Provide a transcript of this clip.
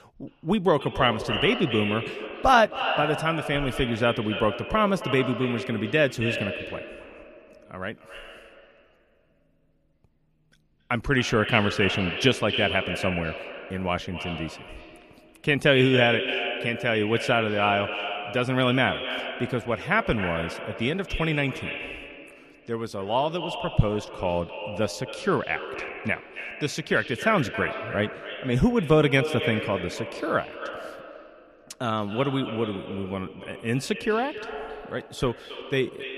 We broke a promise to the baby boomer, but by the time the family figures out that we broke the promise, the baby boomer's going to be dead. So who's going to complain? All right. I'm pretty sure a conversation just like that happened somewhere in Washington, D.C. Can't tell you who had it. Can't tell you which side of the aisle. Doesn't really matter. Because what happened was at the end of 2019, there was a law that was proposed called the Secure Act. Now, the Secure Act, it sounds great, right? I mean, who would vote against a thing called the Secure Act? Um, what, do we, what do we want to Insecure Act, right? So they,